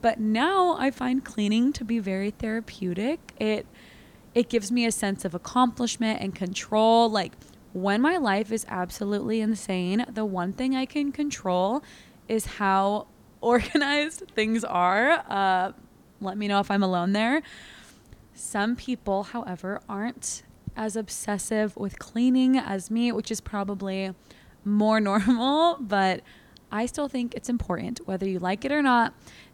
But now I find cleaning to be very therapeutic. It it gives me a sense of accomplishment and control. Like. When my life is absolutely insane, the one thing I can control is how organized things are. Uh, let me know if I'm alone there. Some people, however, aren't as obsessive with cleaning as me, which is probably more normal, but I still think it's important, whether you like it or not,